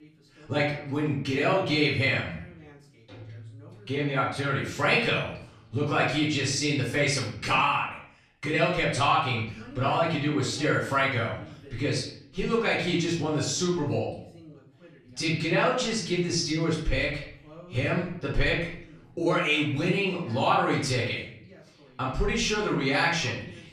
like when goodell gave him gave him the opportunity franco looked like he had just seen the face of god goodell kept talking but all i could do was stare at franco because he looked like he had just won the super bowl did out just give the Steelers pick, him the pick, or a winning lottery ticket? I'm pretty sure the reaction,